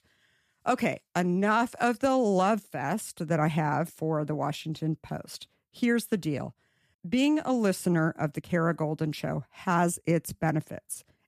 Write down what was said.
okay enough of the love fest that i have for the washington post here's the deal being a listener of the kara golden show has its benefits